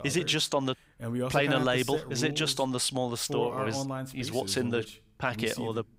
Is it just on the plainer label? Is it just on the smaller store, or is is what's in the packet or the